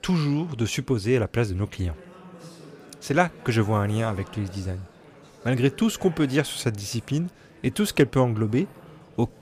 toujours de supposer à la place de nos clients. C'est là que je vois un lien avec l'UX Design. Malgré tout ce qu'on peut dire sur cette discipline et tout ce qu'elle peut englober, au